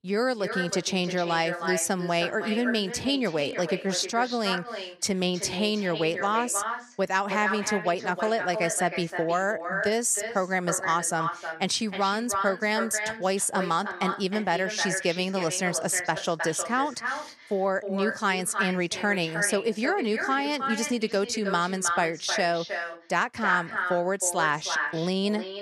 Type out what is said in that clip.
you're looking to change your life, lose some weight, or even maintain your weight. Like if you're struggling to maintain your weight loss, Without having to white knuckle it, like I said before, this program is awesome. And she runs programs twice a month. And even better, she's giving the listeners a special discount for new clients and returning. So if you're a new client, you just need to go to mominspiredshow.com forward slash lean20.